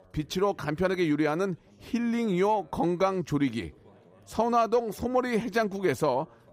빛으로 간편하게 유리하는 힐링요 건강조리기 선화동 소머리 해장국에서